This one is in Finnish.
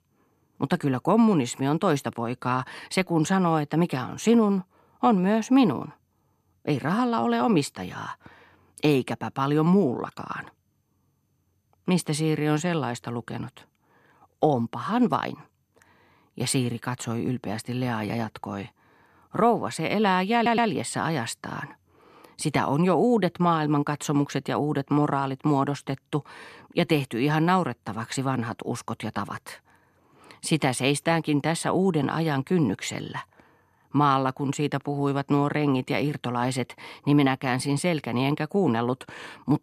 Mutta kyllä kommunismi on toista poikaa. Se kun sanoo, että mikä on sinun, on myös minun. Ei rahalla ole omistajaa, eikäpä paljon muullakaan. Mistä Siiri on sellaista lukenut? Onpahan vain. Ja Siiri katsoi ylpeästi leaa ja jatkoi. Rouva se elää jäljessä ajastaan. Sitä on jo uudet maailmankatsomukset ja uudet moraalit muodostettu ja tehty ihan naurettavaksi vanhat uskot ja tavat. Sitä seistäänkin tässä uuden ajan kynnyksellä. Maalla kun siitä puhuivat nuo rengit ja irtolaiset, niin minä käänsin selkäni enkä kuunnellut,